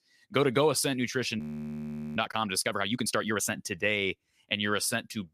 Go to goascentnutrition.com to discover how you can start your Ascent today and your Ascent to